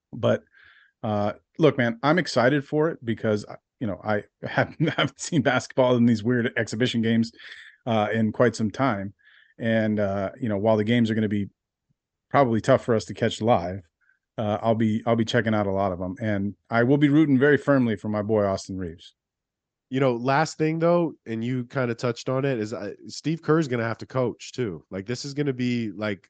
But uh look, man, I'm excited for it because you know I, have, I haven't seen basketball in these weird exhibition games. Uh, in quite some time and uh, you know while the games are going to be probably tough for us to catch live uh, i'll be i'll be checking out a lot of them and i will be rooting very firmly for my boy austin reeves you know last thing though and you kind of touched on it is I, steve kerr is going to have to coach too like this is going to be like